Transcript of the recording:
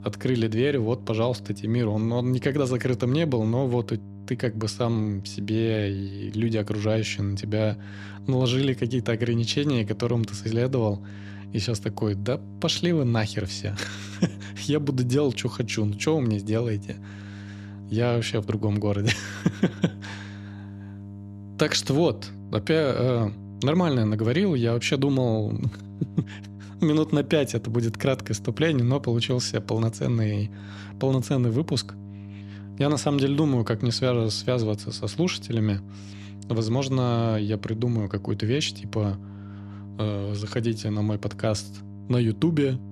открыли дверь, вот, пожалуйста, эти мир. Он, он никогда закрытым не был, но вот ты как бы сам себе и люди окружающие на тебя наложили какие-то ограничения, которым ты следовал. И сейчас такой, да пошли вы нахер все. я буду делать, что хочу. Ну что вы мне сделаете? Я вообще в другом городе. так что вот, опять э, нормально наговорил. Я вообще думал, минут на пять это будет краткое вступление, но получился полноценный полноценный выпуск. Я на самом деле думаю, как мне связываться со слушателями. Возможно, я придумаю какую-то вещь типа э, заходите на мой подкаст на Ютубе,